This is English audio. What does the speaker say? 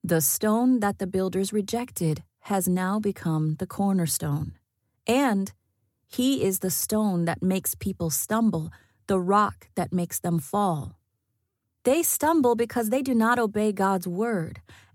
the stone that the builders rejected has now become the cornerstone. And he is the stone that makes people stumble, the rock that makes them fall. They stumble because they do not obey God's word,